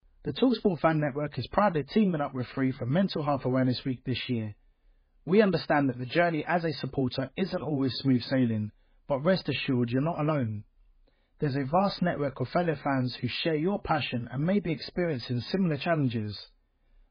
The Talksport Fan Network is proudly teaming up with Free for Mental Health Awareness Week this year. We understand that the journey as a supporter isn't always smooth sailing. But rest assured, you're not alone. There's a vast network of fellow fans who share your passion and may be experiencing similar challenges.